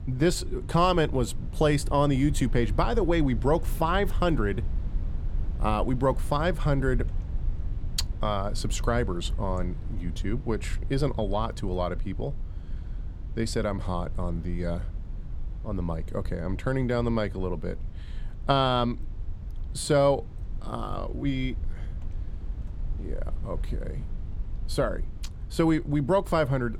this comment was placed on the YouTube page. By the way, we broke 500. Uh, we broke 500. Uh, subscribers on YouTube, which isn't a lot to a lot of people. They said I'm hot on the uh, on the mic. Okay, I'm turning down the mic a little bit. Um, so uh, we, yeah, okay, sorry. So we we broke 500